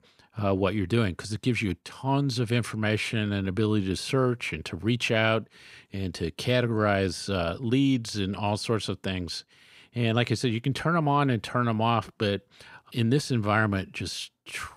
uh, what you're doing, because it gives you tons of information and ability to search and to reach out and to categorize uh, leads and all sorts of things. And like I said, you can turn them on and turn them off, but in this environment, just